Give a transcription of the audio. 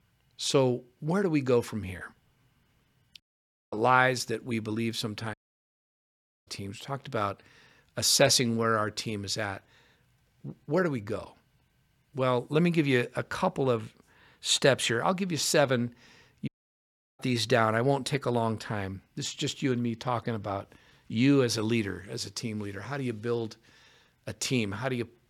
So, where do we go from here? We've about lies that we believe sometimes about teams, We've talked about assessing where our team is at. Where do we go? Well, let me give you a couple of steps here, I'll give you seven. You these down. I won't take a long time. This is just you and me talking about you as a leader, as a team leader. How do you build a team? How do you